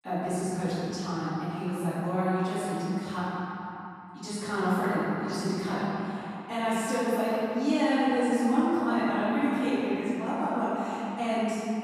a business coach at the time and he was like laura you just need to cut you just can't offer it anymore you just need to cut it and I still was like, yeah, but there's this one client that I'm going to keep because blah, blah, blah. And